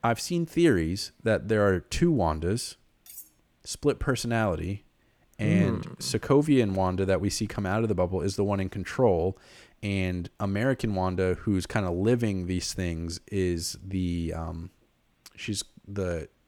I've seen theories that there are two Wandas, split personality, and mm. Sokovian Wanda that we see come out of the bubble is the one in control and American Wanda who's kinda living these things is the um She's the